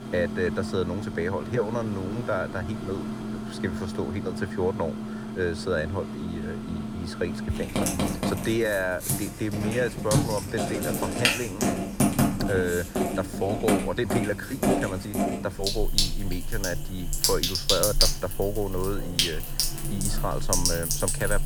at uh, der sidder nogen tilbageholdt. herunder nogen der der helt ned skal vi forstå helt ned til 14 år uh, sidder anholdt i, uh, i i israelske fængsler. Mm. Så det er, det, det er mere et spørgsmål om den del af forhandlingen uh, der foregår og den del af krigen kan man sige der foregår i i medierne at de får illustreret at der der foregår noget i uh, i Israel, som, øh, som kan være